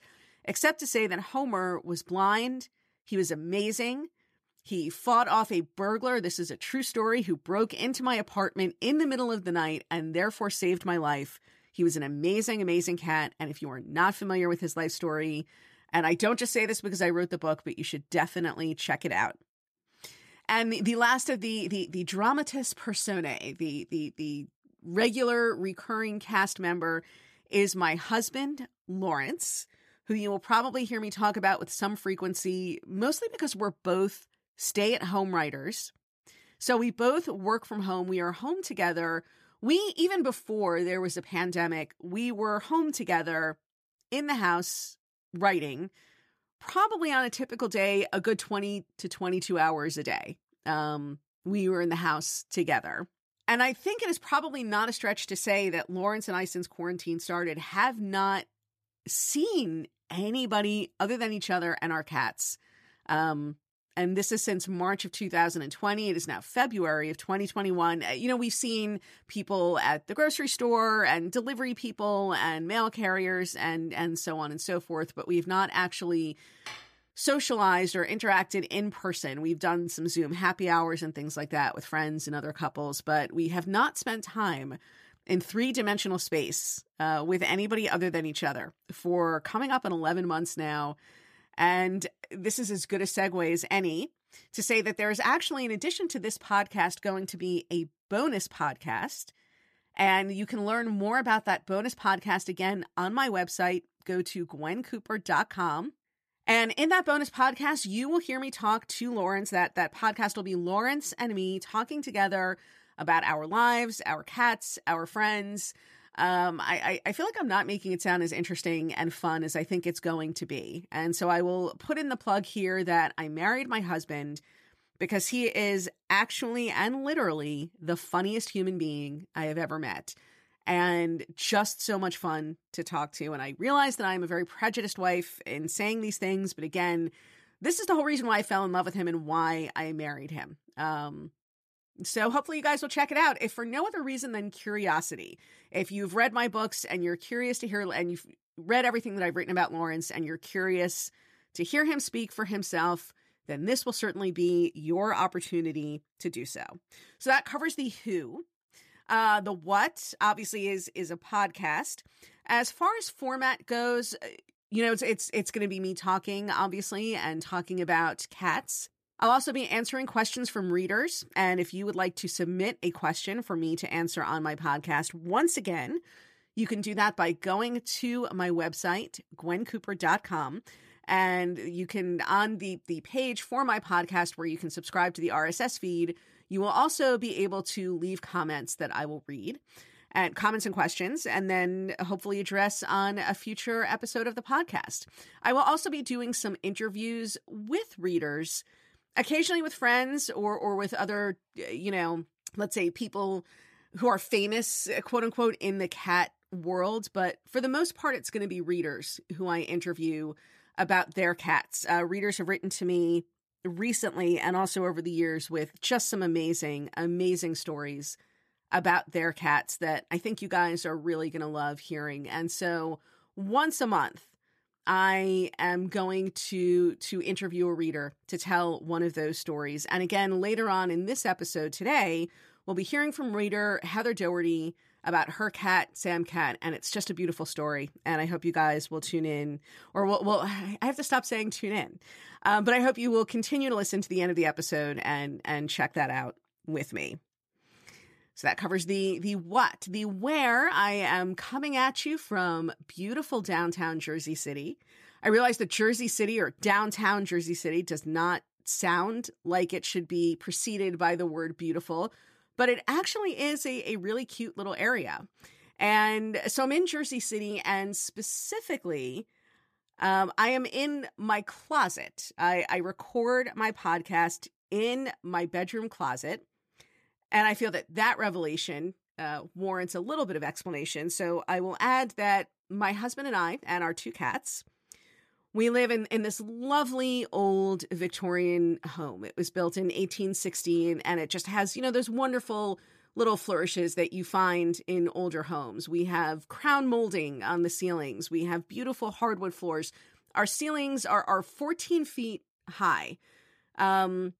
Except to say that Homer was blind. He was amazing. He fought off a burglar. This is a true story. Who broke into my apartment in the middle of the night and therefore saved my life. He was an amazing, amazing cat. And if you are not familiar with his life story, and I don't just say this because I wrote the book, but you should definitely check it out. And the last of the the, the dramatist persona, the, the the regular recurring cast member, is my husband Lawrence. Who you will probably hear me talk about with some frequency, mostly because we're both stay at home writers. So we both work from home. We are home together. We, even before there was a pandemic, we were home together in the house writing, probably on a typical day, a good 20 to 22 hours a day. Um, We were in the house together. And I think it is probably not a stretch to say that Lawrence and I, since quarantine started, have not seen anybody other than each other and our cats um, and this is since march of 2020 it is now february of 2021 you know we've seen people at the grocery store and delivery people and mail carriers and and so on and so forth but we've not actually socialized or interacted in person we've done some zoom happy hours and things like that with friends and other couples but we have not spent time in three dimensional space uh, with anybody other than each other for coming up in 11 months now. And this is as good a segue as any to say that there is actually, in addition to this podcast, going to be a bonus podcast. And you can learn more about that bonus podcast again on my website. Go to gwencooper.com. And in that bonus podcast, you will hear me talk to Lawrence. That That podcast will be Lawrence and me talking together. About our lives, our cats, our friends. Um, I, I feel like I'm not making it sound as interesting and fun as I think it's going to be. And so I will put in the plug here that I married my husband because he is actually and literally the funniest human being I have ever met and just so much fun to talk to. And I realize that I'm a very prejudiced wife in saying these things. But again, this is the whole reason why I fell in love with him and why I married him. Um, so hopefully you guys will check it out if for no other reason than curiosity if you've read my books and you're curious to hear and you've read everything that i've written about lawrence and you're curious to hear him speak for himself then this will certainly be your opportunity to do so so that covers the who uh, the what obviously is is a podcast as far as format goes you know it's it's, it's going to be me talking obviously and talking about cats I'll also be answering questions from readers. And if you would like to submit a question for me to answer on my podcast, once again, you can do that by going to my website, gwencooper.com. And you can, on the, the page for my podcast where you can subscribe to the RSS feed, you will also be able to leave comments that I will read and comments and questions, and then hopefully address on a future episode of the podcast. I will also be doing some interviews with readers. Occasionally with friends or, or with other, you know, let's say people who are famous, quote unquote, in the cat world. But for the most part, it's going to be readers who I interview about their cats. Uh, readers have written to me recently and also over the years with just some amazing, amazing stories about their cats that I think you guys are really going to love hearing. And so once a month, I am going to, to interview a reader to tell one of those stories. And again, later on in this episode today, we'll be hearing from reader Heather Doherty about her cat, Sam Cat. And it's just a beautiful story. And I hope you guys will tune in or will, will I have to stop saying tune in. Um, but I hope you will continue to listen to the end of the episode and, and check that out with me. So that covers the the what, the where I am coming at you from beautiful downtown Jersey City. I realize that Jersey City or downtown Jersey City does not sound like it should be preceded by the word beautiful, but it actually is a, a really cute little area. And so I'm in Jersey City and specifically um, I am in my closet. I, I record my podcast in my bedroom closet. And I feel that that revelation uh, warrants a little bit of explanation. So I will add that my husband and I, and our two cats, we live in, in this lovely old Victorian home. It was built in 1860 and it just has, you know, those wonderful little flourishes that you find in older homes. We have crown molding on the ceilings, we have beautiful hardwood floors, our ceilings are are 14 feet high. Um,